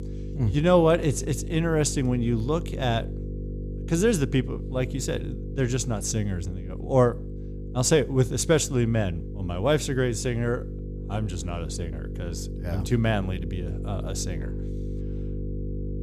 you know what it's it's interesting when you look at because there's the people like you said they're just not singers and they go or i'll say it with especially men well my wife's a great singer i'm just not a singer because yeah. i'm too manly to be a, a, a singer